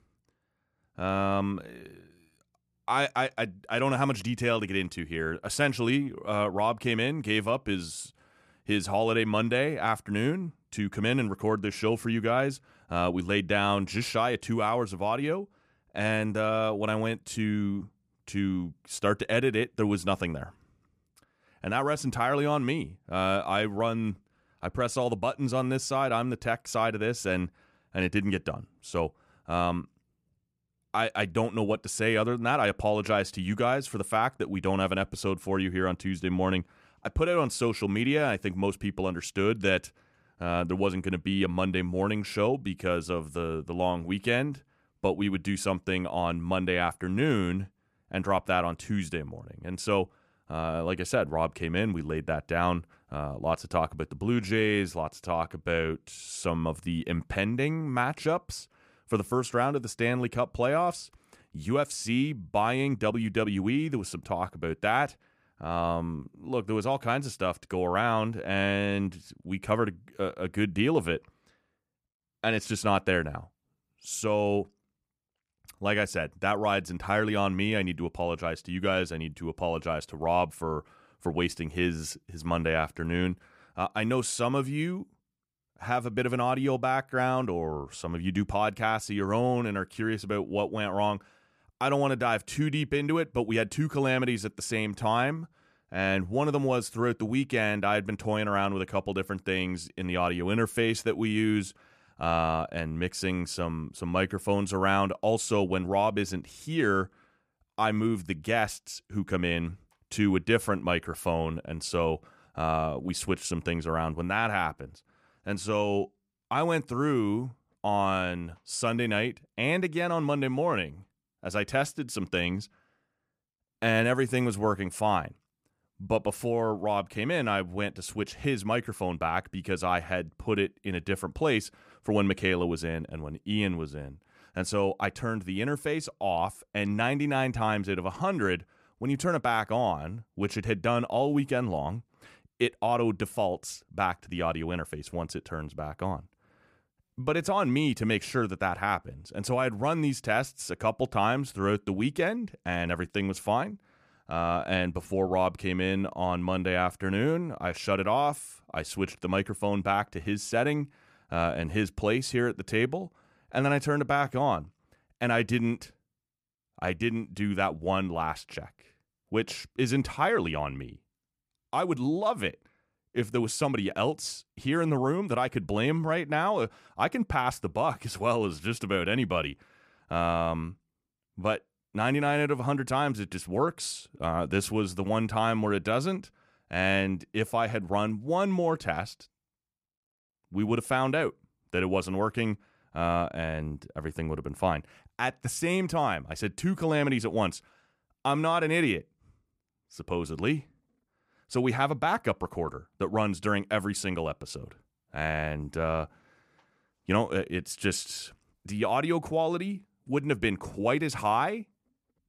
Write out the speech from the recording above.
Um, I, I I, don't know how much detail to get into here. Essentially, uh, Rob came in, gave up his his holiday Monday afternoon. To come in and record this show for you guys, uh, we laid down just shy of two hours of audio, and uh, when I went to to start to edit it, there was nothing there, and that rests entirely on me. Uh, I run, I press all the buttons on this side. I'm the tech side of this, and and it didn't get done. So um, I I don't know what to say other than that. I apologize to you guys for the fact that we don't have an episode for you here on Tuesday morning. I put it on social media. I think most people understood that. Uh, there wasn't going to be a Monday morning show because of the the long weekend, but we would do something on Monday afternoon and drop that on Tuesday morning. And so, uh, like I said, Rob came in. We laid that down. Uh, lots of talk about the Blue Jays. Lots of talk about some of the impending matchups for the first round of the Stanley Cup playoffs. UFC buying WWE. There was some talk about that. Um look there was all kinds of stuff to go around and we covered a, a good deal of it and it's just not there now. So like I said that rides entirely on me. I need to apologize to you guys. I need to apologize to Rob for for wasting his his Monday afternoon. Uh, I know some of you have a bit of an audio background or some of you do podcasts of your own and are curious about what went wrong. I don't want to dive too deep into it, but we had two calamities at the same time, and one of them was throughout the weekend. I had been toying around with a couple of different things in the audio interface that we use, uh, and mixing some some microphones around. Also, when Rob isn't here, I move the guests who come in to a different microphone, and so uh, we switch some things around when that happens. And so I went through on Sunday night, and again on Monday morning. As I tested some things and everything was working fine. But before Rob came in, I went to switch his microphone back because I had put it in a different place for when Michaela was in and when Ian was in. And so I turned the interface off, and 99 times out of 100, when you turn it back on, which it had done all weekend long, it auto defaults back to the audio interface once it turns back on but it's on me to make sure that that happens and so i had run these tests a couple times throughout the weekend and everything was fine uh, and before rob came in on monday afternoon i shut it off i switched the microphone back to his setting uh, and his place here at the table and then i turned it back on and i didn't i didn't do that one last check which is entirely on me i would love it if there was somebody else here in the room that I could blame right now, I can pass the buck as well as just about anybody. Um, but 99 out of 100 times, it just works. Uh, this was the one time where it doesn't. And if I had run one more test, we would have found out that it wasn't working uh, and everything would have been fine. At the same time, I said two calamities at once. I'm not an idiot, supposedly. So, we have a backup recorder that runs during every single episode. And, uh, you know, it's just the audio quality wouldn't have been quite as high,